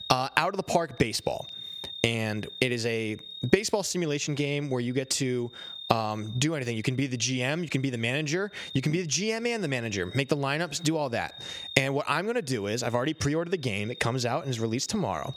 uh, Out of the Park Baseball, and it is a baseball simulation game where you get to um, do anything. You can be the GM, you can be the manager, you can be the GM and the manager, make the lineups, do all that. And what I'm going to do is I've already pre-ordered the game. It comes out and is released tomorrow.